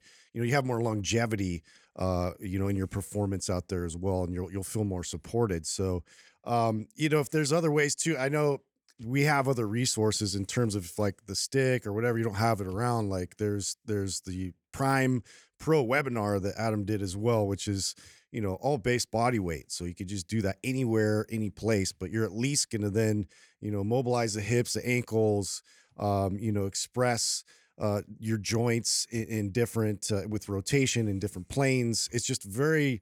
you know, you have more longevity uh, you know, in your performance out there as well and you'll you'll feel more supported. So um, you know, if there's other ways too, I know we have other resources in terms of like the stick or whatever, you don't have it around. Like there's there's the prime pro webinar that Adam did as well, which is you know, all base body weight. So you could just do that anywhere, any place, but you're at least gonna then, you know, mobilize the hips, the ankles. Um, you know express uh your joints in, in different uh, with rotation in different planes it's just very